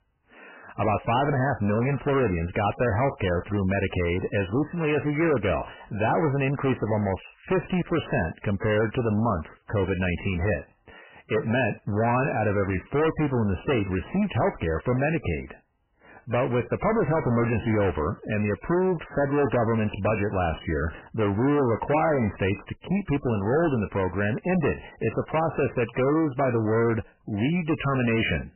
About 5.5 million Floridians got their health care through Medicaid as recently as a year ago. That was an increase of almost 50% compared to the month COVID 19 hit. It meant one out of every four people in the state received health care from Medicaid. But with the public health emergency over and the approved federal government's budget last year, the rule requiring states to keep people enrolled in the program ended. It's a process that goes by the word redetermination.